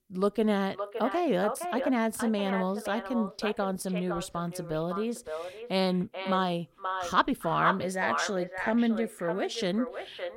looking at okay let's i can add some animals i can take on some new responsibilities and my hobby farm is actually coming to fruition